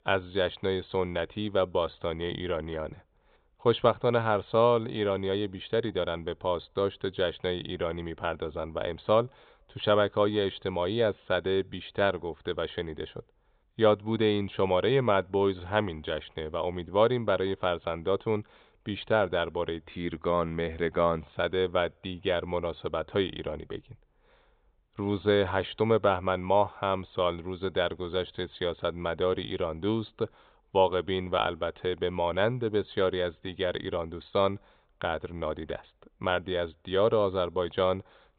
از جشنای سنتی و باستانی ایرانیانه. خوشبختانه هر سال ایرانی های بیشتری دارن به پاس داشت جشنای ایرانی میپردازن و امسال تو شبکه های اجتماعی از صده بیشتر گفته و شنیده شد. یاد بوده این شماره مدبویز همین جشنه و امیدواریم برای فرزنداتون بیشتر درباره تیرگان، مهرگان، صده و دیگر مناسبت های ایرانی بگین. روز هشتم بهمن ماه هم سال روز درگذشت سیاست مداری ایران دوست، واقبین و البته به مانند بسیاری از دیگر ایران دوستان قدر نادید است. مردی از دیار آذربایجان